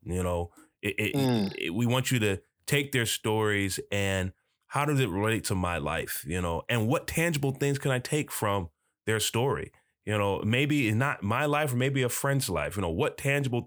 You know, it, it, mm. it, we want you to take their stories and. How does it relate to my life, you know? And what tangible things can I take from their story, you know? Maybe it's not my life, or maybe a friend's life, you know? What tangible